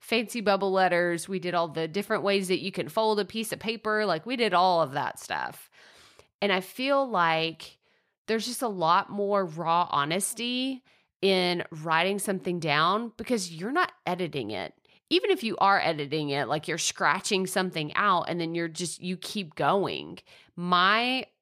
fancy bubble letters we did all the different ways that you can fold a piece of paper like we did all of that stuff and i feel like there's just a lot more raw honesty in writing something down because you're not editing it. Even if you are editing it, like you're scratching something out and then you're just you keep going. My